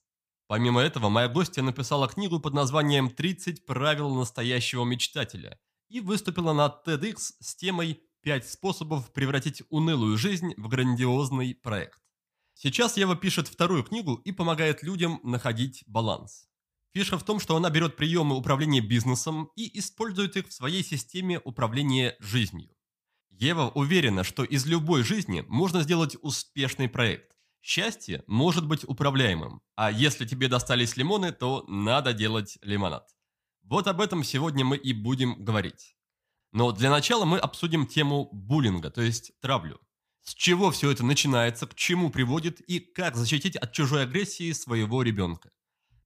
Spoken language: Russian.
Помимо этого, моя гостья написала книгу под названием «30 правил настоящего мечтателя» и выступила на TEDx с темой «5 способов превратить унылую жизнь в грандиозный проект». Сейчас Ева пишет вторую книгу и помогает людям находить баланс. Фишка в том, что она берет приемы управления бизнесом и использует их в своей системе управления жизнью. Ева уверена, что из любой жизни можно сделать успешный проект. Счастье может быть управляемым, а если тебе достались лимоны, то надо делать лимонад. Вот об этом сегодня мы и будем говорить. Но для начала мы обсудим тему буллинга, то есть травлю. С чего все это начинается, к чему приводит и как защитить от чужой агрессии своего ребенка.